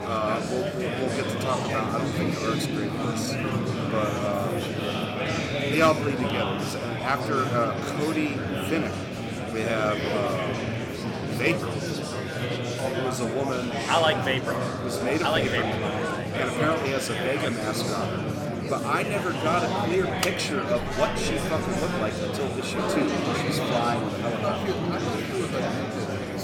Uh, we'll we'll, we'll get to talk about. I don't think the art's great in this. But uh, it's really not. They all bleed together because after uh, Cody Finnegan, we have um Vapor, who is a woman. I like Vapor. Was made of. I like vapor, vapor, by the way, and apparently has a yeah, Vega like mask vapor. on her. But I never got a clear picture of what she fucking looked like until issue two, when she's flying with a helicopter. I thought she, I thought she was a ninja.